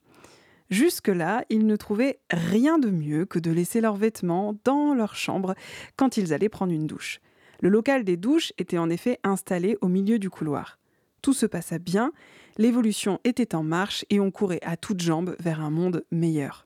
Jusque-là, ils ne trouvaient rien de mieux que de laisser leurs vêtements dans leur chambre quand ils allaient prendre une douche. Le local des douches était en effet installé au milieu du couloir. Tout se passa bien, l'évolution était en marche et on courait à toutes jambes vers un monde meilleur.